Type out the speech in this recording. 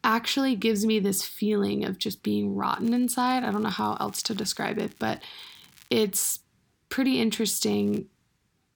actually gives me this feeling of just being rotten inside. I don't know how else to describe it, but it's pretty interesting